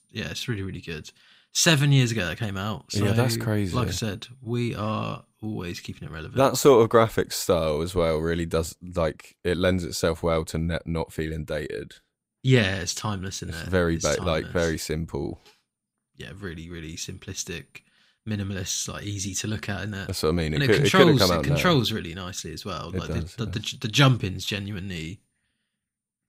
yeah, it's really really good. Seven years ago, that it came out. So, yeah, that's crazy. Like I said, we are always keeping it relevant. That sort of graphics style as well really does like it lends itself well to ne- not feeling dated. Yeah, it's timeless in it's there. Very it's ba- like very simple. Yeah, really really simplistic. Minimalist, like easy to look at, in that's what I mean. It, and it could, controls, it, it controls now. really nicely as well. Like does, the, yeah. the the, the is genuinely